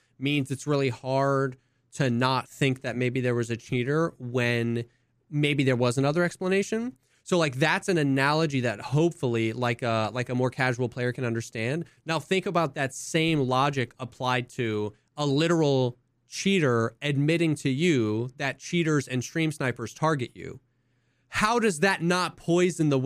means it's really hard to not think that maybe there was a cheater when maybe there was another explanation. So like that's an analogy that hopefully like a like a more casual player can understand. Now think about that same logic applied to a literal cheater admitting to you that cheaters and stream snipers target you. How does that not poison the